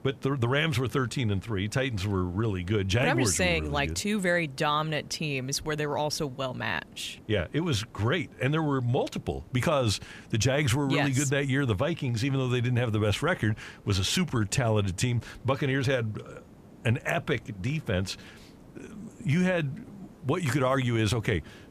but the the Rams were thirteen and three. Titans were really good. Jaguars. What I'm just saying, were really like good. two very dominant teams where they were also well matched. Yeah, it was great, and there were multiple because the Jags were really yes. good that year. The Vikings, even though they didn't have the best record, was a super talented team. Buccaneers had an epic defense. You had what you could argue is okay.